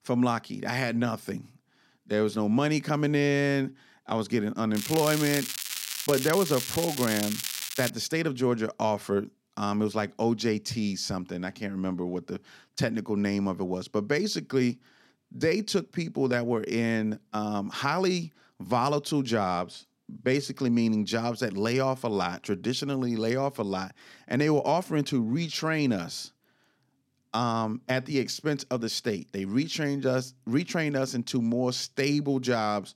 from Lockheed. I had nothing. There was no money coming in, I was getting unemployment. But there was a program that the state of Georgia offered. Um, it was like OJT something. I can't remember what the technical name of it was, but basically, they took people that were in um, highly volatile jobs, basically meaning jobs that lay off a lot, traditionally lay off a lot, and they were offering to retrain us um, at the expense of the state. They retrained us, retrained us into more stable jobs